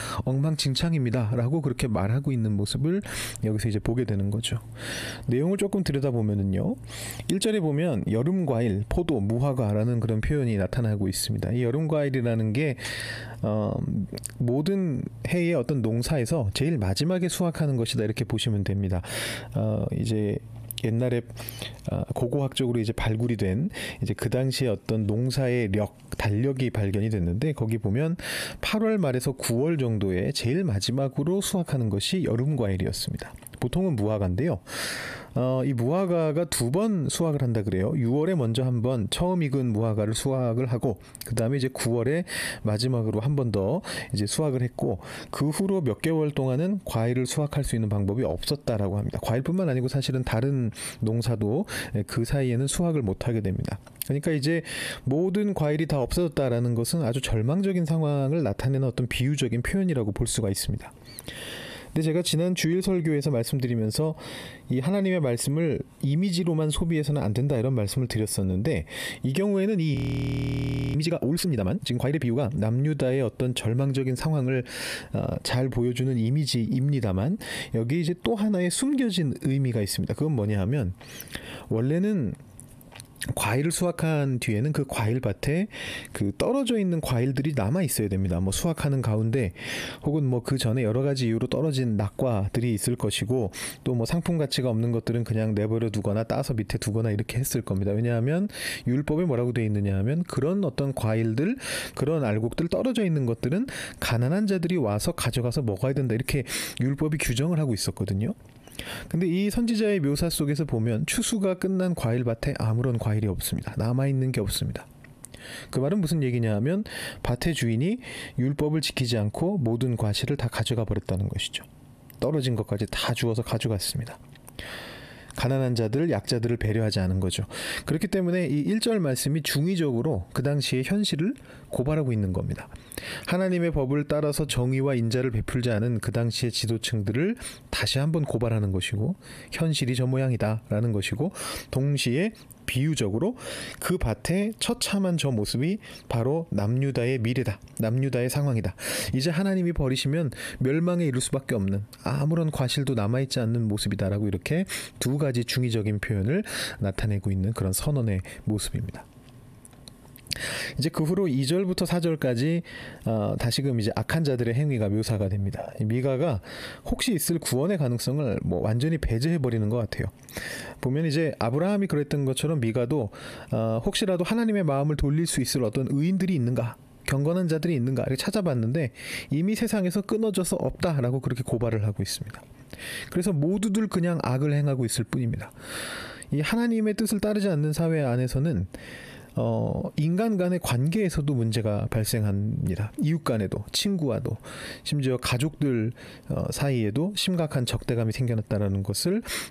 엉망진창입니다. 라고 그렇게 말하 있는 모습을 여기서 이제 보게 되는 거죠. 내용을 조금 들여다보면요. 1절에 보면 여름과일, 포도, 무화과라는 그런 표현이 나타나고 있습니다. 이 여름과일이라는 게 어, 모든 해의 어떤 농사에서 제일 마지막에 수확하는 것이다 이렇게 보시면 됩니다. 어, 이제 옛날에 고고학적으로 이제 발굴이 된그 당시의 어떤 농사의 력, 달력이 발견이 됐는데 거기 보면 8월 말에서 9월 정도에 제일 마지막으로 수확하는 것이 여름 과일이었습니다. 보통은 무화과인데요. 어, 이 무화과가 두번 수확을 한다 그래요. 6월에 먼저 한번 처음 익은 무화과를 수확을 하고 그 다음에 이제 9월에 마지막으로 한번더 이제 수확을 했고 그 후로 몇 개월 동안은 과일을 수확할 수 있는 방법이 없었다 라고 합니다 과일뿐만 아니고 사실은 다른 농사도 그 사이에는 수확을 못 하게 됩니다 그러니까 이제 모든 과일이 다 없어졌다 라는 것은 아주 절망적인 상황을 나타내는 어떤 비유적인 표현이라고 볼 수가 있습니다 근 제가 지난 주일 설교에서 말씀드리면서 이 하나님의 말씀을 이미지로만 소비해서는 안 된다 이런 말씀을 드렸었는데 이 경우에는 이 이미지가 옳습니다만 지금 과일의 비유가 남유다의 어떤 절망적인 상황을 잘 보여주는 이미지입니다만 여기 이제 또 하나의 숨겨진 의미가 있습니다. 그건 뭐냐하면 원래는 과일을 수확한 뒤에는 그 과일 밭에 그 떨어져 있는 과일들이 남아 있어야 됩니다. 뭐 수확하는 가운데 혹은 뭐그 전에 여러 가지 이유로 떨어진 낙과들이 있을 것이고 또뭐 상품 가치가 없는 것들은 그냥 내버려 두거나 따서 밑에 두거나 이렇게 했을 겁니다. 왜냐하면 율법에 뭐라고 되어 있느냐 하면 그런 어떤 과일들, 그런 알곡들 떨어져 있는 것들은 가난한 자들이 와서 가져가서 먹어야 된다. 이렇게 율법이 규정을 하고 있었거든요. 근데 이 선지자의 묘사 속에서 보면 추수가 끝난 과일밭에 아무런 과일이 없습니다. 남아있는 게 없습니다. 그 말은 무슨 얘기냐 하면, 밭의 주인이 율법을 지키지 않고 모든 과실을 다 가져가 버렸다는 것이죠. 떨어진 것까지 다 주어서 가져갔습니다. 가난한 자들, 약자들을 배려하지 않은 거죠. 그렇기 때문에 이 일절 말씀이 중의적으로그 당시의 현실을 고발하고 있는 겁니다. 하나님의 법을 따라서 정의와 인자를 베풀지 않은 그 당시의 지도층들을 다시 한번 고발하는 것이고, 현실이 저 모양이다 라는 것이고, 동시에 비유적으로 그 밭에 처참한 저 모습이 바로 남유다의 미래다. 남유다의 상황이다. 이제 하나님이 버리시면 멸망에 이를 수밖에 없는 아무런 과실도 남아있지 않는 모습이다. 라고 이렇게 두 가지 중의적인 표현을 나타내고 있는 그런 선언의 모습입니다. 이제 그 후로 2절부터 4절까지 어, 다시금 이제 악한 자들의 행위가 묘사가 됩니다. 미가가 혹시 있을 구원의 가능성을 뭐 완전히 배제해버리는 것 같아요. 보면 이제 아브라함이 그랬던 것처럼 미가도 어, 혹시라도 하나님의 마음을 돌릴 수 있을 어떤 의인들이 있는가 경건한 자들이 있는가를 찾아봤는데 이미 세상에서 끊어져서 없다라고 그렇게 고발을 하고 있습니다 그래서 모두들 그냥 악을 행하고 있을 뿐입니다 이 하나님의 뜻을 따르지 않는 사회 안에서는 어, 인간 간의 관계에서도 문제가 발생합니다 이웃 간에도 친구와도 심지어 가족들 어, 사이에도 심각한 적대감이 생겨났다는 것을